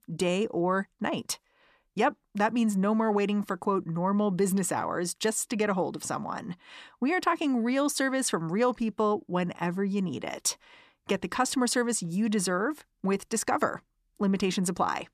day or night. Yep, that means no more waiting for quote normal business hours just to get a hold of someone. We are talking real service from real people whenever you need it. Get the customer service you deserve with Discover. Limitations apply.